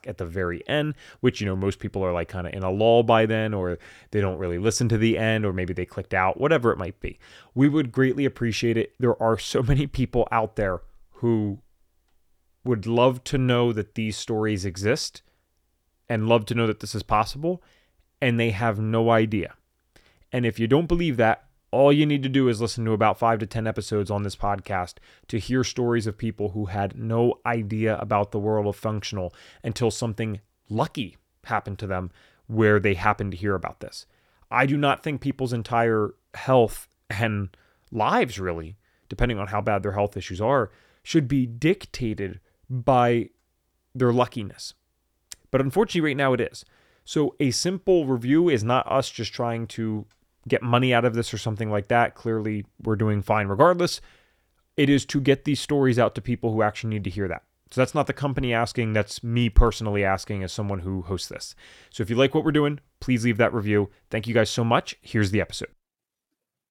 at the very end, which you know, most people are like kind of in a lull by then or they don't really listen to the end or maybe they clicked out, whatever it might be. We would greatly appreciate it. There are so many people out there who would love to know that these stories exist and love to know that this is possible. And they have no idea. And if you don't believe that, all you need to do is listen to about five to 10 episodes on this podcast to hear stories of people who had no idea about the world of functional until something lucky happened to them where they happened to hear about this. I do not think people's entire health and lives, really, depending on how bad their health issues are, should be dictated by their luckiness. But unfortunately, right now it is. So, a simple review is not us just trying to get money out of this or something like that. Clearly, we're doing fine regardless. It is to get these stories out to people who actually need to hear that. So, that's not the company asking. That's me personally asking as someone who hosts this. So, if you like what we're doing, please leave that review. Thank you guys so much. Here's the episode.